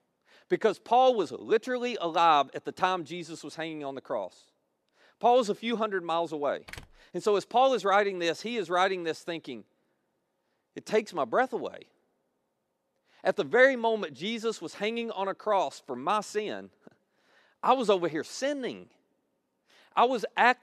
Because Paul was literally alive at the time Jesus was hanging on the cross. Paul was a few hundred miles away. And so as Paul is writing this, he is writing this thinking, it takes my breath away. At the very moment Jesus was hanging on a cross for my sin, I was over here sinning. I was